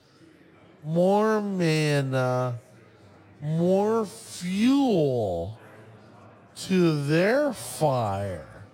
more mana, more fuel to their fire?